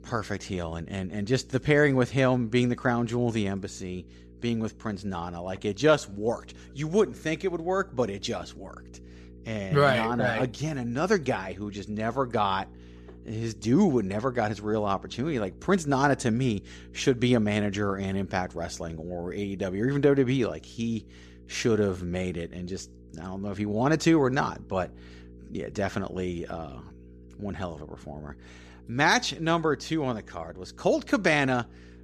Perfect heel. And and and just the pairing with him being the crown jewel of the embassy, being with Prince Nana, like it just worked. You wouldn't think it would work, but it just worked. And right, Nana right. again, another guy who just never got his dude would never got his real opportunity. Like Prince Nana to me should be a manager in Impact Wrestling or AEW or even WWE. Like he should have made it and just I don't know if he wanted to or not, but yeah, definitely uh one hell of a performer. Match number two on the card was Cold Cabana